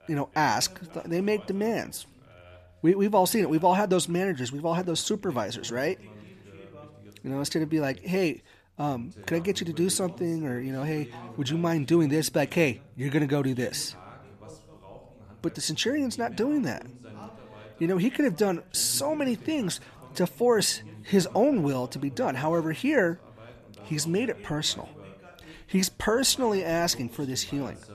you know ask they make demands we, we've all seen it we've all had those managers we've all had those supervisors right you know instead of be like hey um can I get you to do something or you know hey would you mind doing this back like, hey you're gonna go do this but the Centurion's not doing that you know he could have done so many things to force his own will to be done however here he's made it personal he's personally asking for this healing.